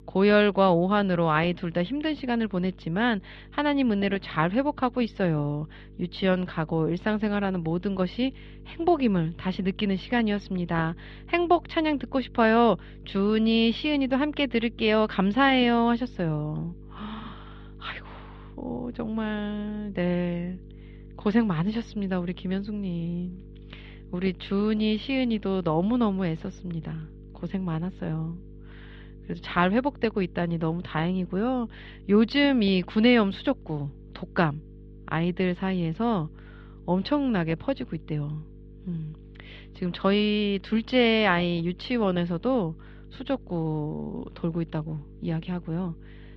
고열과 오한으로 아이 둘다 힘든 시간을 보냈지만 하나님 은혜로 잘 회복하고 있어요. 유치원 가고 일상생활하는 모든 것이 행복임을 다시 느끼는 시간이었습니다. 행복 찬양 듣고 싶어요. 주은이, 시은이도 함께 들을게요. 감사해요. 하셨어요. 아이고 정말 네 고생 많으셨습니다, 우리 김현숙님. 우리 준이, 시은이도 너무 너무 애썼습니다. 고생 많았어요. 그래서 잘 회복되고 있다니 너무 다행이고요. 요즘 이 구내염, 수족구, 독감 아이들 사이에서 엄청나게 퍼지고 있대요. 음. 지금 저희 둘째 아이 유치원에서도 수족구 돌고 있다고 이야기하고요.